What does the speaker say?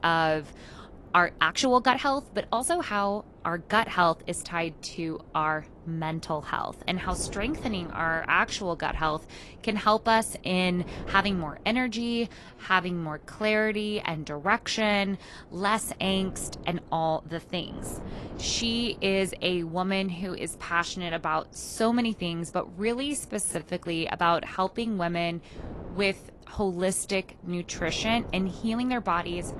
of our actual gut health, but also how our gut health is tied to our mental health, and how strengthening our actual gut health can help us in having more energy, having more clarity and direction, less angst, and all the things. She is a woman who is passionate about so many things, but really specifically about helping women with holistic nutrition and healing their bodies